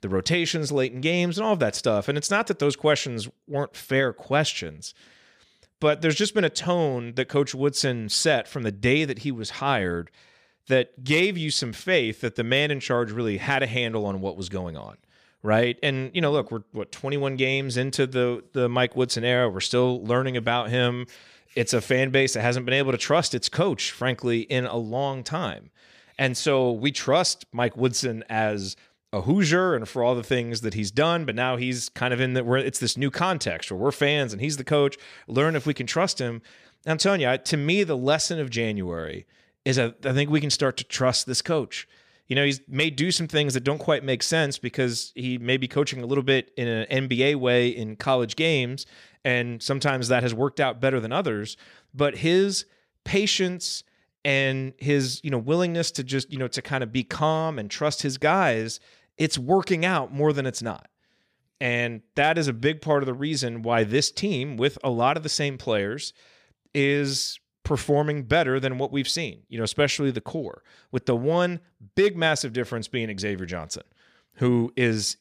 the rotations late in games and all of that stuff and it's not that those questions weren't fair questions but there's just been a tone that coach woodson set from the day that he was hired that gave you some faith that the man in charge really had a handle on what was going on Right. And you know, look, we're what 21 games into the the Mike Woodson era. We're still learning about him. It's a fan base that hasn't been able to trust its coach, frankly, in a long time. And so we trust Mike Woodson as a hoosier and for all the things that he's done, but now he's kind of in the we it's this new context where we're fans and he's the coach. Learn if we can trust him. And I'm telling you, I, to me the lesson of January is a, I think we can start to trust this coach. You know, he may do some things that don't quite make sense because he may be coaching a little bit in an NBA way in college games. And sometimes that has worked out better than others. But his patience and his, you know, willingness to just, you know, to kind of be calm and trust his guys, it's working out more than it's not. And that is a big part of the reason why this team, with a lot of the same players, is performing better than what we've seen you know especially the core with the one big massive difference being Xavier Johnson who is